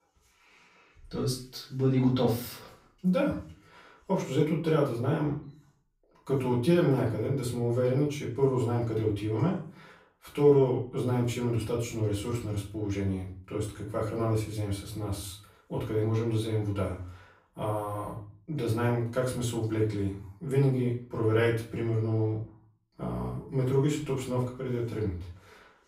Тоест, бъди готов. Да. Общо, заето трябва да знаем като отидем някъде, да сме уверени, че първо знаем къде отиваме, Второ, знаем, че има достатъчно ресурс на разположение, т.е. каква храна да си вземем с нас, откъде можем да вземем вода, а, да знаем как сме се облекли. Винаги проверяйте, примерно, метеорологичната обстановка преди да тръгнете.